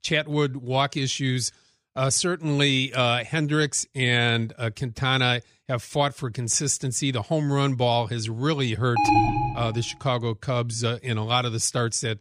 Chatwood walk issues. Uh, certainly, uh, Hendricks and uh, Quintana have fought for consistency. The home run ball has really hurt uh, the Chicago Cubs uh, in a lot of the starts that.